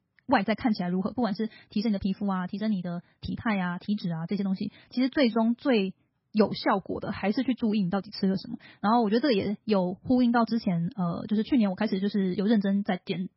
外在看起来如何，不管是提升你的皮肤啊，提升你的。体态啊，体脂啊，这些东西其实最终最有效果的，还是去注意你到底吃了什么。然后我觉得这个也有呼应到之前，呃，就是去年我开始就是有认真在减